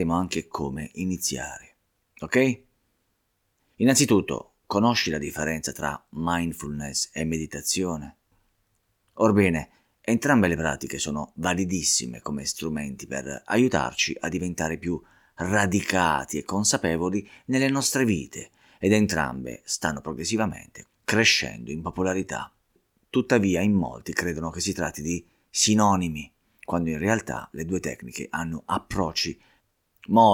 anche come iniziare, ok? Innanzitutto, conosci la differenza tra mindfulness e meditazione? Orbene, entrambe le pratiche sono validissime come strumenti per aiutarci a diventare più radicati e consapevoli nelle nostre vite ed entrambe stanno progressivamente crescendo in popolarità. Tuttavia in molti credono che si tratti di sinonimi, quando in realtà le due tecniche hanno approcci